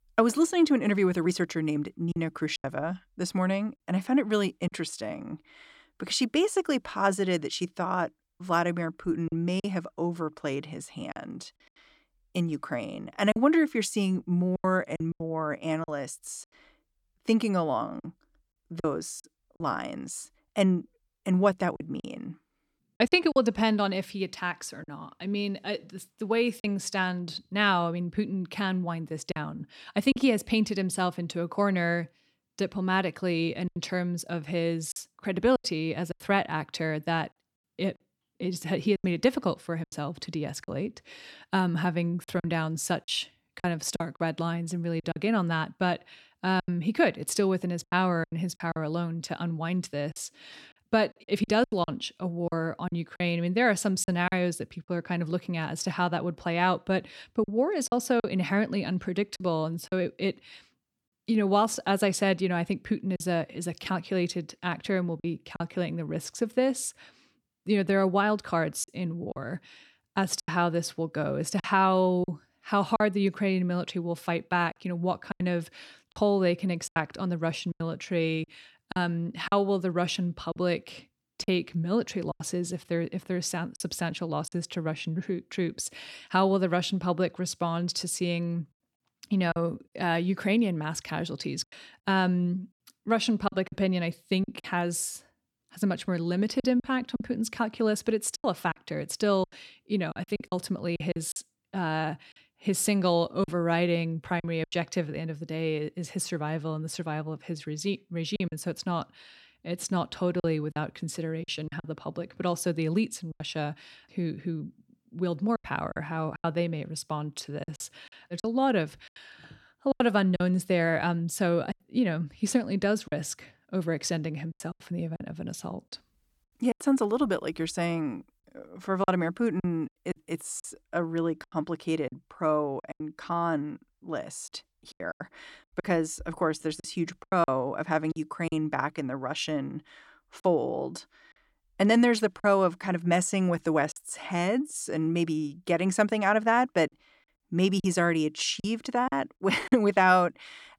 I was listening to an interview with a researcher named Nina Khrushcheva this morning, and I found it really interesting because she basically posited that she thought Vladimir Putin may have overplayed his hand in Ukraine. And I wonder if you're seeing more and more analysts thinking along those lines and and what that would mean. I think it will depend on if he attacks or not. I mean, I, the, the way things stand now, I mean, Putin can wind this down. I think he has painted himself into a corner diplomatically and in terms of his credibility as a threat actor that it's, he has made it difficult for himself to de-escalate, um, having thrown down such kind of stark red lines and really dug in on that. But um, he could; it's still within his power and his power alone to unwind this. But if he does launch a war on Ukraine, I mean, there are some scenarios that people are kind of looking at as to how that would play out. But but war is also inherently unpredictable, and so it. it you know, whilst as I said, you know, I think Putin is a is a calculated actor, and will be calculating the risks of this. You know, there are wild cards in war as to how this will go as to how how hard the Ukrainian military will fight back you know what kind of toll they can exact on the Russian military um, how will the Russian public take military losses if there if there' are substantial losses to Russian troops how will the Russian public respond to seeing you know uh, Ukrainian mass casualties um, Russian public opinion I think has has a much more limited impact on Putin's calculus, but it's still a factor. It's still, you know, I think ultimately his uh, his single overriding primary objective at the end of the day is his survival and the survival of his regi- regime. And so it's not it's not totally without consideration how the public, but also the elites in Russia, who, who wield more power, how how they may respond to this. There's a lot of a lot of unknowns there. Um, so I, you know, he certainly does risk overextending himself in the event of an assault yeah it sounds a little bit like you're saying for vladimir putin it, it's a really complicated pro and con list here because of course there's this huge pro of having ukraine back in the russian fold and then there's the pro of kind of messing with the west's heads and maybe getting something out of that but maybe he's already achieved that without